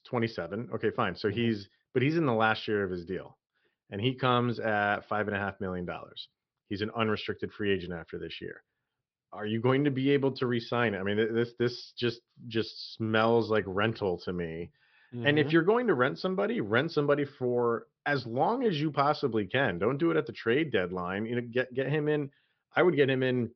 twenty seven. Okay, fine. So he's, but he's in the last year of his deal, and he comes at five and a half million dollars. He's an unrestricted free agent after this year. Are you going to be able to resign? I mean, this this just just smells like rental to me. And mm-hmm. if you're going to rent somebody, rent somebody for as long as you possibly can. Don't do it at the trade deadline. You know, get, get him in. I would get him in